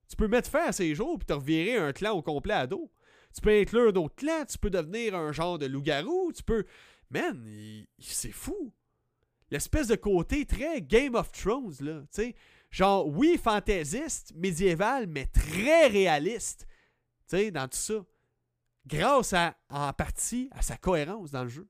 tu peux mettre fin à ses jours et te revirer un clan au complet à dos tu peux être l'un d'autres clans tu peux devenir un genre de loup-garou tu peux man il, il, c'est fou l'espèce de côté très Game of Thrones là t'sais. genre oui fantaisiste médiéval mais très réaliste tu sais dans tout ça grâce à, à, en partie à sa cohérence dans le jeu